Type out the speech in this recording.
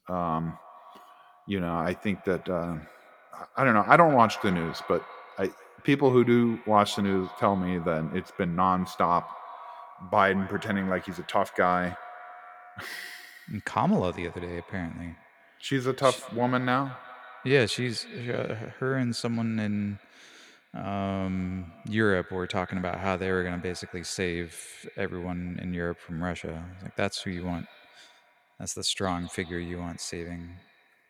um, you know i think that um uh... I don't know. I don't watch the news, but I people who do watch the news tell me that it's been nonstop. Biden pretending like he's a tough guy. And Kamala, the other day, apparently. She's a tough she, woman now? Yeah, she's. Her and someone in um, Europe were talking about how they were going to basically save everyone in Europe from Russia. I was like, that's who you want. That's the strong figure you want saving.